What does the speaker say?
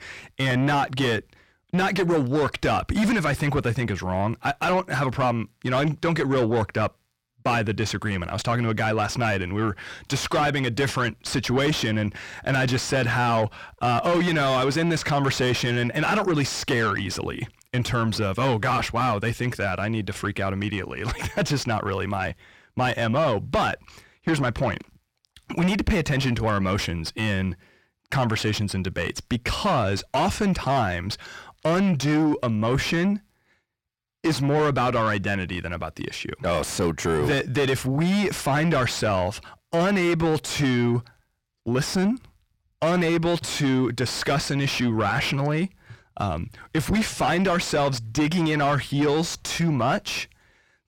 and not get not get real worked up even if I think what I think is wrong I, I don't have a problem you know I don't get real worked up by the disagreement I was talking to a guy last night and we were describing a different situation and and I just said how uh, oh you know I was in this conversation and, and I don't really scare easily in terms of oh gosh wow they think that I need to freak out immediately like that's just not really my my mo but here's my point we need to pay attention to our emotions in conversations and debates because oftentimes undue emotion is more about our identity than about the issue oh so true that, that if we find ourselves unable to listen unable to discuss an issue rationally um, if we find ourselves digging in our heels too much